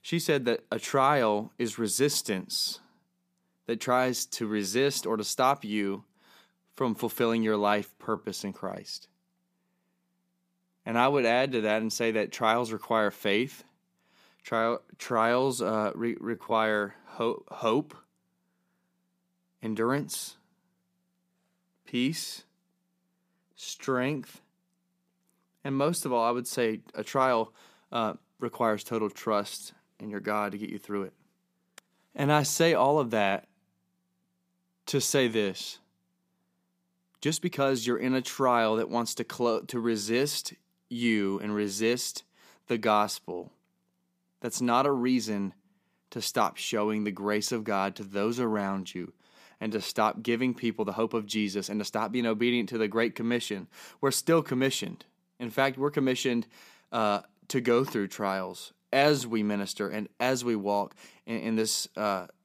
she said that a trial is resistance that tries to resist or to stop you from fulfilling your life purpose in Christ. And I would add to that and say that trials require faith, trial, trials uh, re- require ho- hope, endurance, peace strength and most of all i would say a trial uh, requires total trust in your god to get you through it and i say all of that to say this just because you're in a trial that wants to cl- to resist you and resist the gospel that's not a reason to stop showing the grace of god to those around you and to stop giving people the hope of Jesus and to stop being obedient to the Great Commission. We're still commissioned. In fact, we're commissioned uh, to go through trials as we minister and as we walk in, in this, uh,